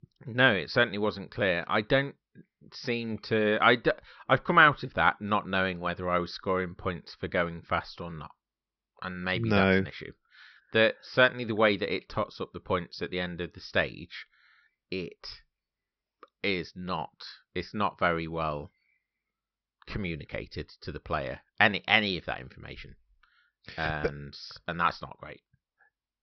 no, it certainly wasn't clear. i don't seem to. I do, i've come out of that not knowing whether i was scoring points for going fast or not. and maybe no. that's an issue. That certainly the way that it tots up the points at the end of the stage, it is not, it's not very well communicated to the player. Any any of that information? And but, and that's not great.